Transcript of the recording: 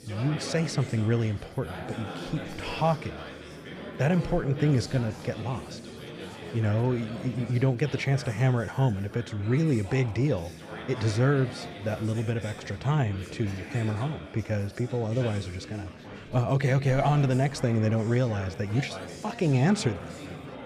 you say something really important but you keep talking, that important thing is going to get lost. you know, y- y- you don't get the chance to hammer it home. and if it's really a big deal, it deserves that little bit of extra time to hammer home because people otherwise are just going to, oh, okay, okay, on to the next thing and they don't realize that you just fucking answered them.